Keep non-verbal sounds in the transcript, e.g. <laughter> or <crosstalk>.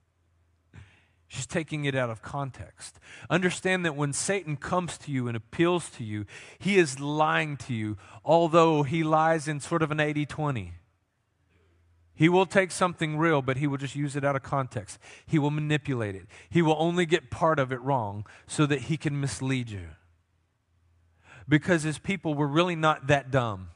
She's <laughs> taking it out of context. Understand that when Satan comes to you and appeals to you, he is lying to you, although he lies in sort of an 80 20. He will take something real, but he will just use it out of context. He will manipulate it. He will only get part of it wrong so that he can mislead you. Because his people were really not that dumb.